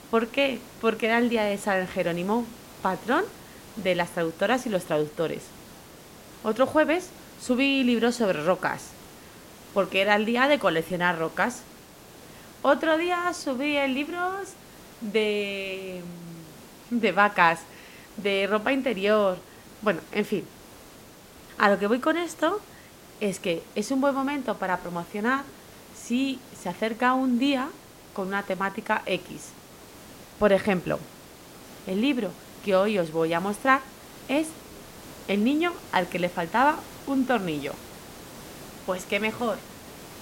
¿Por qué? Porque era el día de San Jerónimo, patrón de las traductoras y los traductores. Otro jueves subí libros sobre rocas, porque era el día de coleccionar rocas. Otro día subí libros de de vacas de ropa interior. Bueno, en fin. A lo que voy con esto es que es un buen momento para promocionar si se acerca un día con una temática X. Por ejemplo, el libro que hoy os voy a mostrar es El niño al que le faltaba un tornillo. Pues qué mejor